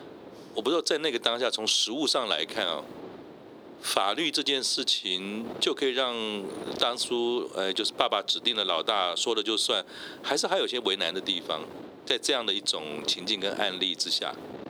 ，我不知道在那个当下，从实务上来看哦，法律这件事情就可以让当初呃、哎、就是爸爸指定的老大说了就算，还是还有些为难的地方，在这样的一种情境跟案例之下。